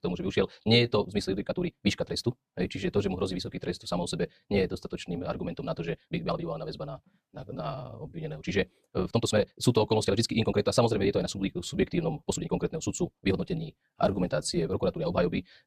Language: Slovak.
tomu, že by ušiel. Nie je to v zmysle judikatúry výška trestu, Hej, čiže to, že mu hrozí vysoký trest, to samo o sebe nie je dostatočným argumentom na to, že by mala byť uvalená väzba na, na, na obvineného. Čiže v tomto smere sú to okolnosti, ale vždy inkonkrétne a samozrejme je to aj na subjektívnom posúdení konkrétneho sudcu, vyhodnotení argumentácie prokuratúry a obhajoby.